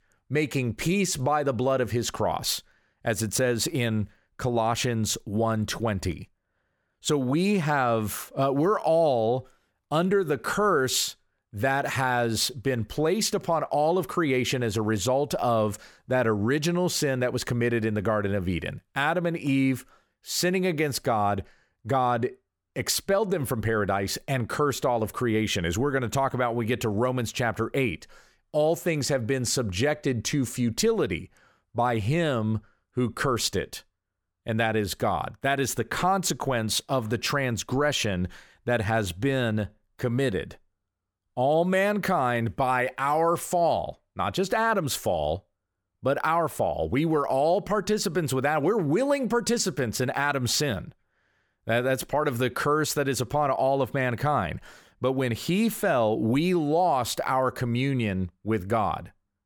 making peace by the blood of his cross as it says in colossians 1.20. so we have uh, we're all under the curse that has been placed upon all of creation as a result of that original sin that was committed in the garden of eden adam and eve sinning against god god expelled them from paradise and cursed all of creation as we're going to talk about when we get to romans chapter 8 all things have been subjected to futility by him who cursed it and that is god that is the consequence of the transgression that has been committed all mankind by our fall not just adam's fall but our fall we were all participants with that we're willing participants in adam's sin that's part of the curse that is upon all of mankind but when he fell we lost our communion with god